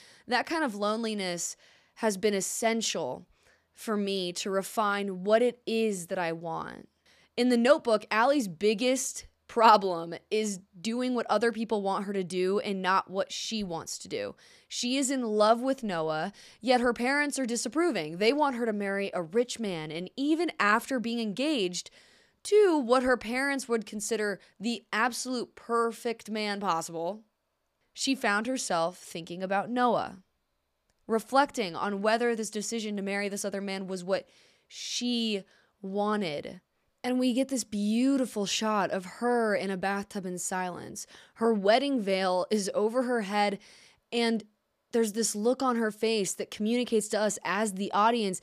That kind of loneliness has been essential for me to refine what it is that I want. In the notebook, Allie's biggest problem is doing what other people want her to do and not what she wants to do. She is in love with Noah, yet her parents are disapproving. They want her to marry a rich man. And even after being engaged, to what her parents would consider the absolute perfect man possible, she found herself thinking about Noah, reflecting on whether this decision to marry this other man was what she wanted. And we get this beautiful shot of her in a bathtub in silence. Her wedding veil is over her head, and there's this look on her face that communicates to us as the audience